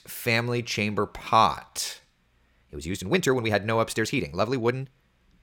Family Chamber pot. It was used in winter when we had no upstairs heating. Lovely wooden